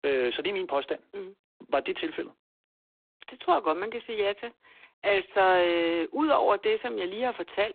Øh, så det er min påstand. Mm. Var det tilfældet? Det tror jeg godt, man kan sige ja til. Altså, øh, ud over det, som jeg lige har